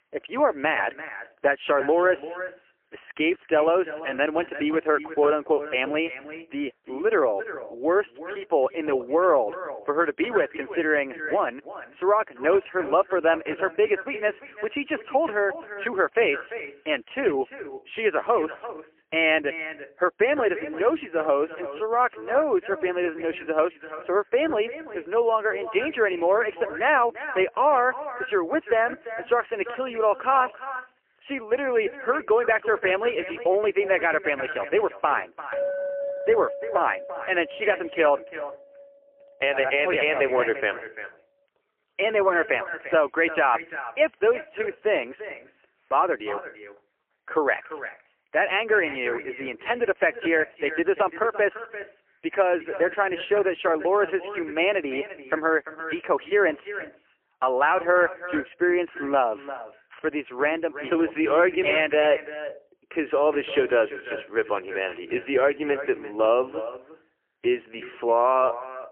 if you are mad that Charloris escaped Delos and then went to be with her quote-unquote family, the literal worst people in the world for her to be with, considering, one, Serac knows her love for them is her biggest weakness, which he just told her to her face, and two, she is a host, and her family doesn't know she's a host and Siroc knows her family doesn't know she's a host so her family is no longer in danger anymore except now they are because you're with them and Serac's going to kill you at all costs she literally her going back to her family is the only thing that got her family killed they were fine they were fine and then she got them killed and, uh, the, and, oh yeah, and, and they weren't her family and they weren't her family so great job if those two things bothered you correct that anger in you is the intended effect here. They did this on purpose because they're trying to show that Charlotte's humanity from her decoherence allowed her to experience love for these random people. So, is the argument and that, because all this show does is just rip on humanity, is the argument that love is the flaw